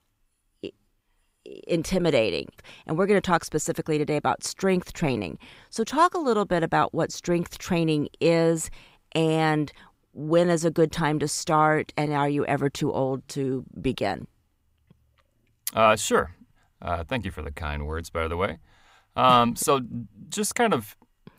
intimidating. And we're going to talk specifically today about strength training. So, talk a little bit about what strength training is and. When is a good time to start, and are you ever too old to begin? Uh, sure. Uh, thank you for the kind words, by the way. Um, so, just kind of